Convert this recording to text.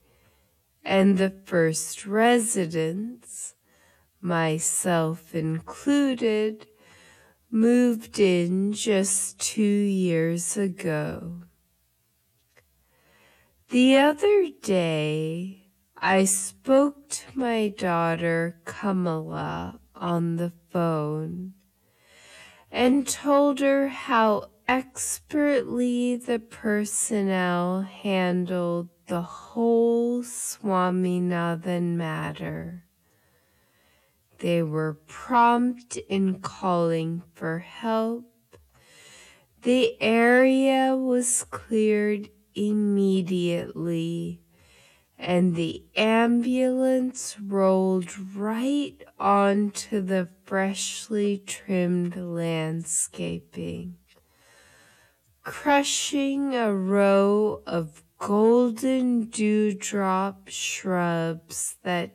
and the first residents, myself included, moved in just two years ago. The other day, I spoke to my daughter Kamala on the phone and told her how expertly the personnel handled the whole Swaminathan matter. They were prompt in calling for help. The area was cleared immediately, and the ambulance rolled right onto the freshly trimmed landscaping, crushing a row of golden dewdrop shrubs that